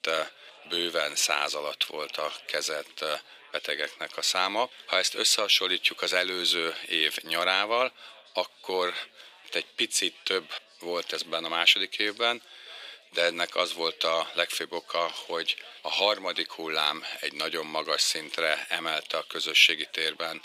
bőven száz alatt volt a kezett betegeknek a száma. Ha ezt összehasonlítjuk az előző év nyarával, akkor egy picit több volt ezben a második évben, de ennek az volt a legfőbb oka, hogy a harmadik hullám egy nagyon magas szintre emelte a közösségi térben